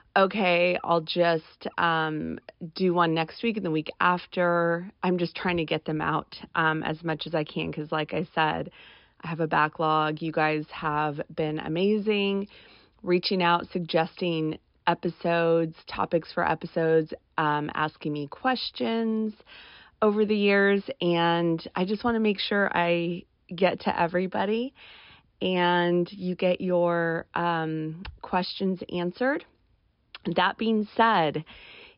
okay, I'll just um, do one next week and the week after, I'm just trying to get them out um, as much as I can. Because, like I said, I have a backlog. You guys have been amazing reaching out, suggesting. Episodes, topics for episodes, um, asking me questions over the years. And I just want to make sure I get to everybody and you get your um, questions answered. That being said,